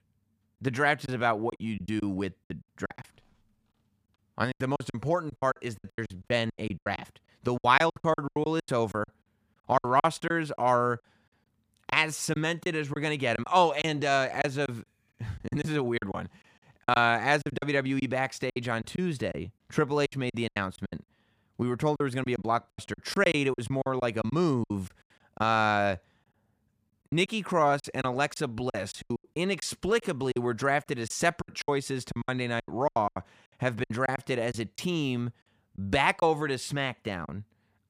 The draft is about what you do with the draft. I think the most important part is that there's been a draft. The wild card rule is over. Our rosters are as cemented as we're going to get them. Oh, and uh, as of, and this is a weird one, uh, as of WWE backstage on Tuesday, Triple H made the announcement. We were told there was going to be a blockbuster trade. It was more like a move, uh, Nikki Cross and Alexa Bliss, who inexplicably were drafted as separate choices to Monday Night Raw, have been drafted as a team back over to SmackDown,